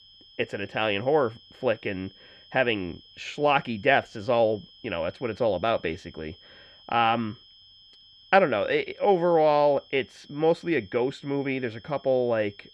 it's an Italian horror flick, and... Having schlocky deaths is all you know. That's what it's all about, basically. Um, I don't know. It, overall, it's mostly a ghost movie. There's a couple like